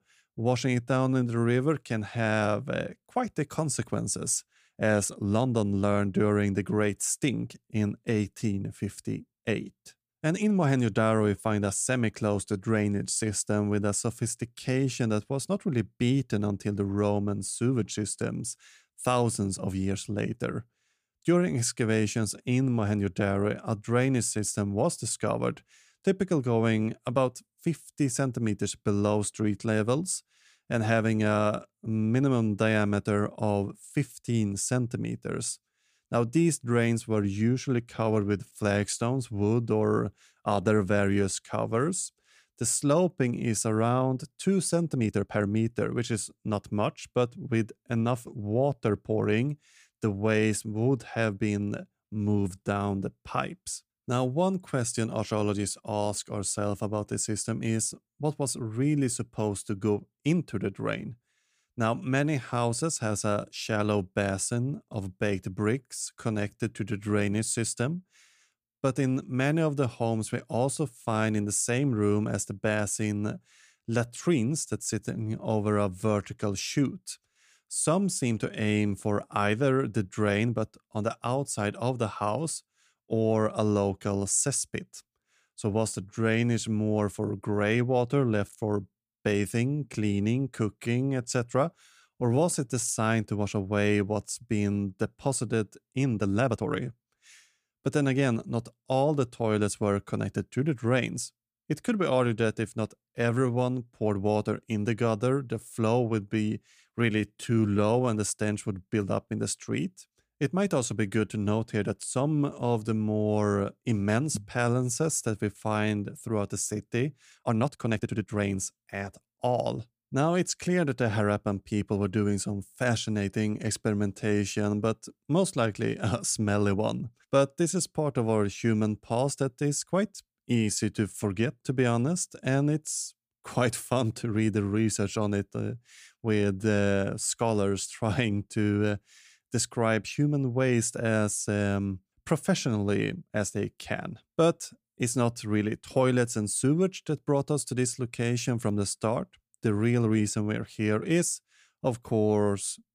washing it down in the river can have uh, quite the consequences as London learned during the Great Stink in 1858. And in Mohenjo Daro, we find a semi closed drainage system with a sophistication that was not really beaten until the Roman sewage systems, thousands of years later. During excavations in Mohenjo Daro, a drainage system was discovered, typical going about 50 centimeters below street levels and having a minimum diameter of 15 centimeters. Now, these drains were usually covered with flagstones, wood, or other various covers. The sloping is around 2 cm per meter, which is not much, but with enough water pouring, the waste would have been moved down the pipes. Now, one question archaeologists ask ourselves about this system is what was really supposed to go into the drain? now many houses has a shallow basin of baked bricks connected to the drainage system but in many of the homes we also find in the same room as the basin latrines that sit in over a vertical chute some seem to aim for either the drain but on the outside of the house or a local cesspit so was the drainage more for grey water left for Bathing, cleaning, cooking, etc.? Or was it designed to wash away what's been deposited in the lavatory? But then again, not all the toilets were connected to the drains. It could be argued that if not everyone poured water in the gutter, the flow would be really too low and the stench would build up in the street. It might also be good to note here that some of the more immense palaces that we find throughout the city. Are not connected to the drains at all. Now it's clear that the Harappan people were doing some fascinating experimentation, but most likely a smelly one. But this is part of our human past that is quite easy to forget, to be honest, and it's quite fun to read the research on it uh, with uh, scholars trying to uh, describe human waste as um, professionally as they can. But it's not really toilets and sewage that brought us to this location from the start. The real reason we're here is, of course,